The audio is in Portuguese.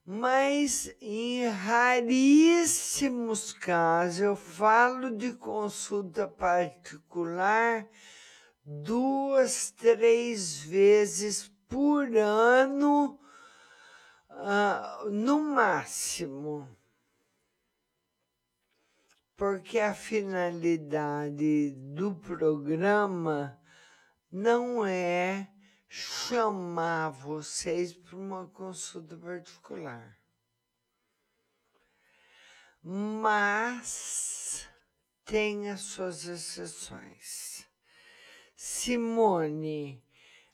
Mas em raríssimos casos eu falo de consulta particular duas, três vezes por ano, uh, no máximo. Porque a finalidade do programa não é chamar vocês para uma consulta particular. Mas tem as suas exceções. Simone,